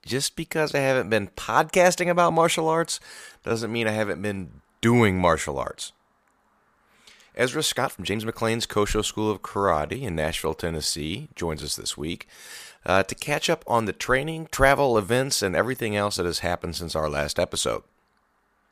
just because I haven't been podcasting about martial arts doesn't mean I haven't been doing martial arts ezra scott from james mclean's kosho school of karate in nashville tennessee joins us this week uh, to catch up on the training travel events and everything else that has happened since our last episode